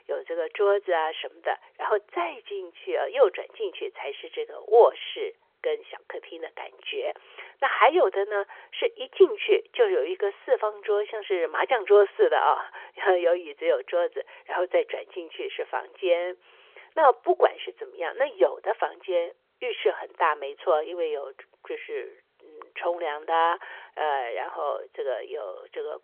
有这个桌子啊什么的，然后再进去，啊，右转进去才是这个卧室。跟小客厅的感觉，那还有的呢，是一进去就有一个四方桌，像是麻将桌似的啊、哦，有椅子有桌子，然后再转进去是房间。那不管是怎么样，那有的房间浴室很大，没错，因为有就是嗯冲凉的，呃，然后这个有这个